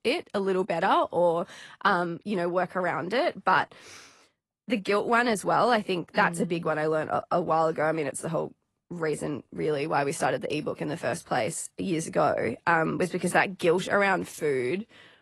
it a little better, or um, you know work around it. But the guilt one as well. I think that's mm. a big one. I learned a, a while ago. I mean, it's the whole. Reason really why we started the ebook in the first place years ago um, was because that guilt around food